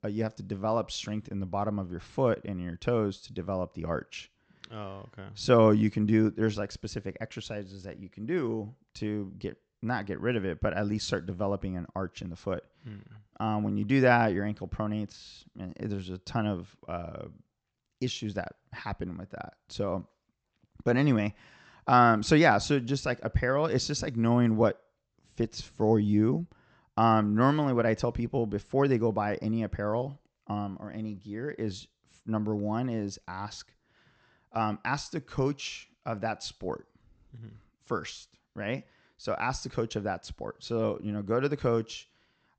you have to develop strength in the bottom of your foot and in your toes to develop the arch. Oh, okay. So you can do, there's like specific exercises that you can do to get, not get rid of it, but at least start developing an arch in the foot. Mm. Um, when you do that, your ankle pronates. And there's a ton of uh, issues that happen with that. So, but anyway. Um so yeah so just like apparel it's just like knowing what fits for you. Um normally what I tell people before they go buy any apparel um or any gear is f- number one is ask um ask the coach of that sport mm-hmm. first, right? So ask the coach of that sport. So, you know, go to the coach